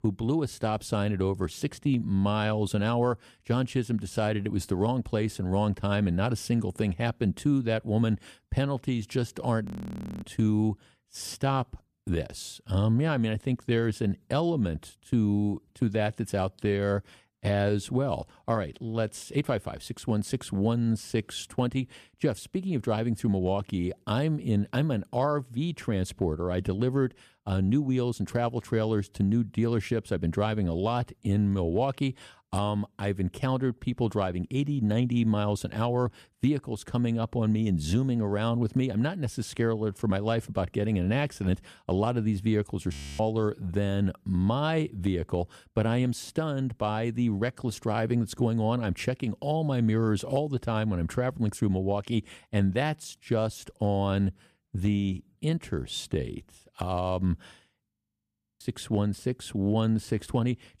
blew a stop sign at over 60 miles an hour john chisholm decided it was the wrong place and wrong time and not a single thing happened to that woman penalties just aren't to stop this um, yeah i mean i think there's an element to to that that's out there as well. All right, let's 855-616-1620. Jeff, speaking of driving through Milwaukee, I'm in I'm an RV transporter. I delivered uh, new wheels and travel trailers to new dealerships. I've been driving a lot in Milwaukee. Um, I've encountered people driving 80, 90 miles an hour, vehicles coming up on me and zooming around with me. I'm not necessarily scared for my life about getting in an accident. A lot of these vehicles are smaller than my vehicle, but I am stunned by the reckless driving that's going on. I'm checking all my mirrors all the time when I'm traveling through Milwaukee, and that's just on the Interstate. 855 616 1620.